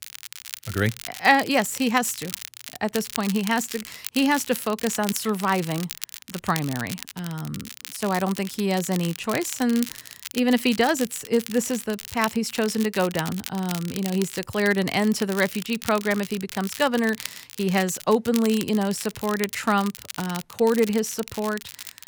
Agree? Uh, yes, he has to at this point he has to he has to focus on surviving the primary um, so i don't think he has any choice and even if he does it's it, this is the path he's chosen to go down um, you know he's declared an end to the refugee program if he becomes governor he has openly you know supported trump uh, courted his support